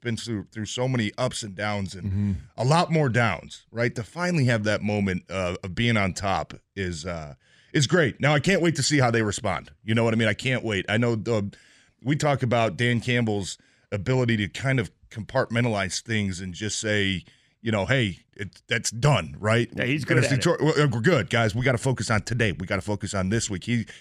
been through, through so many ups and downs and mm-hmm. a lot more downs, right? To finally have that moment of, of being on top is uh, is great. Now I can't wait to see how they respond. You know what I mean? I can't wait. I know the, we talk about Dan Campbell's ability to kind of compartmentalize things and just say. You know, hey, it's that's done, right? Yeah, He's gonna. We're good, guys. We got to focus on today. We got to focus on this week. He